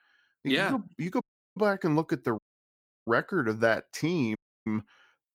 Yeah. You go, you go back and look at the record of that team.